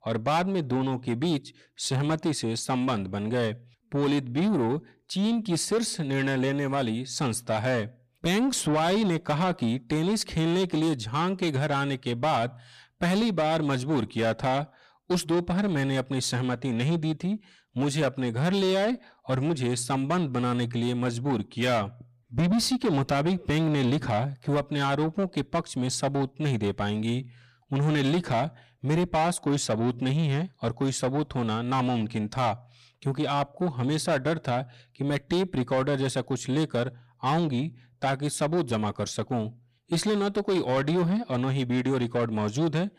और बाद में दोनों के बीच सहमति से संबंध बन गए पोलित ब्यूरो चीन की शीर्ष निर्णय लेने वाली संस्था है पेंग स्वाई ने कहा कि टेनिस खेलने के लिए झांग के घर आने के बाद पहली बार मजबूर किया था उस दोपहर मैंने अपनी सहमति नहीं दी थी मुझे अपने घर ले आए और मुझे संबंध बनाने के लिए मजबूर किया बीबीसी के मुताबिक पेंग ने लिखा कि वह अपने आरोपों के पक्ष में सबूत नहीं दे पाएंगी उन्होंने लिखा मेरे पास कोई सबूत नहीं है और कोई सबूत होना नामुमकिन था क्योंकि आपको हमेशा डर था कि मैं टेप रिकॉर्डर जैसा कुछ लेकर आऊंगी ताकि सबूत जमा कर सकूं। इसलिए ना तो कोई ऑडियो है और न ही वीडियो रिकॉर्ड मौजूद है